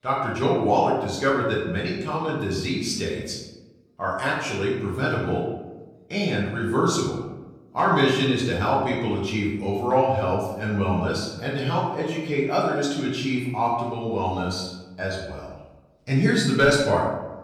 Dr. Joel Wallach discovered that many common disease states are actually preventable and reversible our mission is to help people achieve overall health and wellness and to help educate others to achieve optimal wellness as well and here's the best part